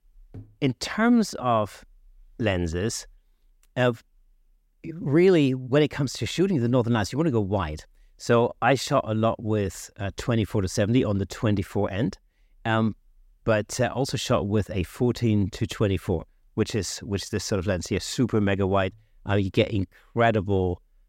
in terms of lenses uh, really when it comes to shooting the northern lights you want to go wide so i shot a lot with uh, 24 to 70 on the 24 end um, but uh, also shot with a 14 to 24 which is which is this sort of lens here super mega wide uh, you get incredible